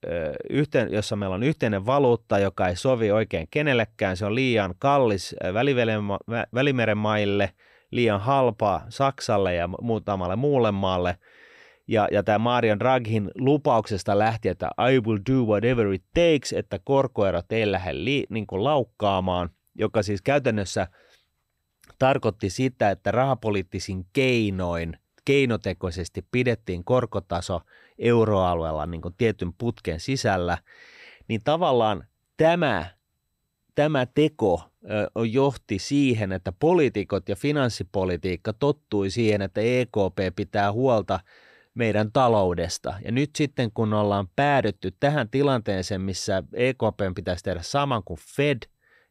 jossa meillä on yhteinen valuutta, joka ei sovi oikein kenellekään. Se on liian kallis välimeren maille, liian halpaa Saksalle ja muutamalle muulle maalle. Ja, ja tämä Marion Draghin lupauksesta lähti, että I will do whatever it takes, että korkoerot ei lähde li, niin kuin laukkaamaan, joka siis käytännössä tarkoitti sitä, että rahapoliittisin keinoin keinotekoisesti pidettiin korkotaso euroalueella niin tietyn putken sisällä, niin tavallaan tämä, tämä teko johti siihen, että poliitikot ja finanssipolitiikka tottui siihen, että EKP pitää huolta meidän taloudesta. Ja nyt sitten, kun ollaan päädytty tähän tilanteeseen, missä EKP pitäisi tehdä saman kuin Fed,